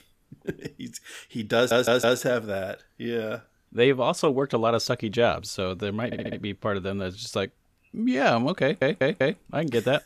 he he does have that. Yeah, they've also worked a lot of sucky jobs, so there might be part of them that's just like. Yeah, I'm okay. I can get that.